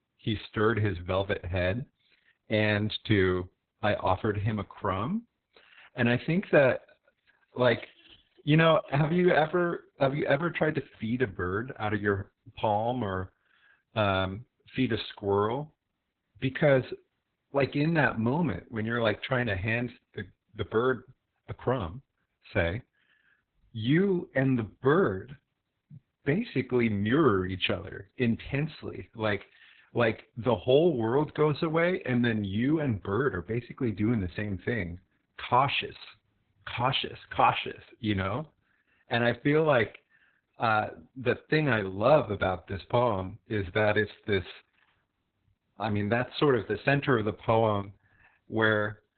he stirred his velvet head and to i offered him a crumb and i think that like you know have you ever have you ever tried to feed a bird out of your palm or um, feed a squirrel because like in that moment when you're like trying to hand the, the bird a crumb say. You and the bird basically mirror each other intensely. Like, like the whole world goes away, and then you and bird are basically doing the same thing. Cautious, cautious, cautious. You know, and I feel like uh, the thing I love about this poem is that it's this. I mean, that's sort of the center of the poem, where uh,